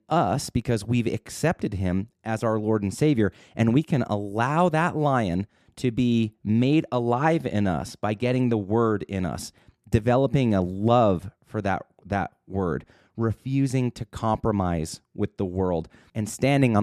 us because we've accepted him as our Lord and Savior. And we can allow that lion. To be made alive in us by getting the word in us, developing a love for that, that word, refusing to compromise with the world, and standing